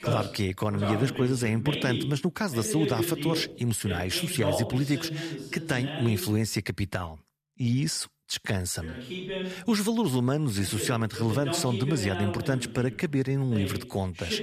Claro que a economia das coisas é importante, mas no caso da saúde há fatores emocionais, sociais e políticos que têm uma influência capital. E isso descansa-me. Os valores humanos e socialmente relevantes são demasiado importantes para caberem num livro de contas.